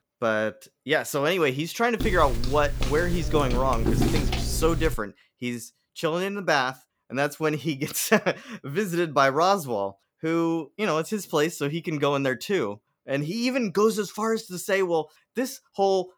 But yeah, so anyway, he's trying to figure out what where he's going wrong cuz things are just so different. He's chilling in the bath and that's when he gets visited by Roswell who, you know, it's his place so he can go in there too. And he even goes as far as to say, "Well, this whole,